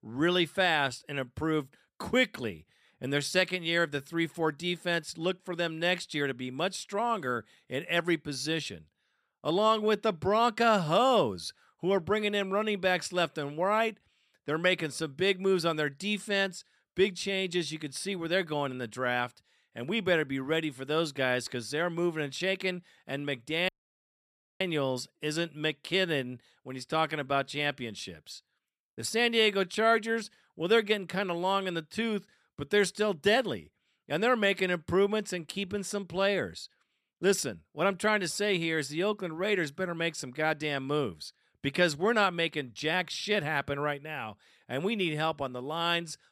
really fast and improve quickly. In their second year of the three-four defense, look for them next year to be much stronger in every position, along with the Bronco Hoes, who are bringing in running backs left and right. They're making some big moves on their defense, big changes. You can see where they're going in the draft, and we better be ready for those guys because they're moving and shaking. And McDaniel's isn't McKinnon when he's talking about championships. The San Diego Chargers, well, they're getting kind of long in the tooth, but they're still deadly and they're making improvements and keeping some players. Listen, what I'm trying to say here is the Oakland Raiders better make some goddamn moves because we're not making jack shit happen right now and we need help on the lines,